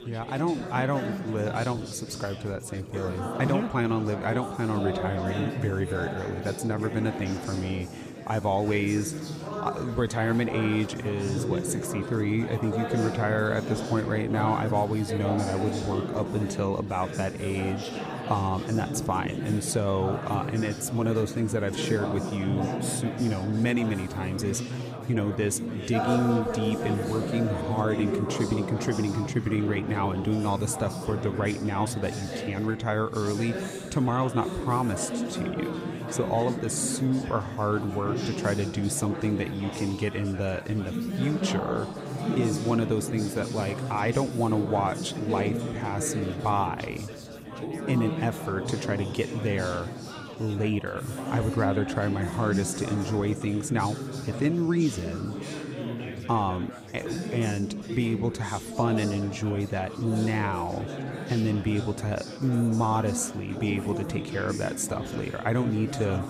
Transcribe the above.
Yeah, I don't, I don't live, I don't subscribe to that same feeling. I don't plan on live, I don't plan on retiring very, very early. That's never been a thing for me. I've always uh, retirement age is what 63. I think you can retire at this point right now. I've always known that I would work up until about that age, um, and that's fine. And so, uh, and it's one of those things that I've shared with you, you know, many, many times is you know this digging deep and working hard and contributing contributing contributing right now and doing all this stuff for the right now so that you can retire early tomorrow's not promised to you so all of this super hard work to try to do something that you can get in the in the future is one of those things that like I don't want to watch life pass me by in an effort to try to get there later i would rather try my hardest to enjoy things now Within reason, um, and be able to have fun and enjoy that now, and then be able to modestly be able to take care of that stuff later. I don't need to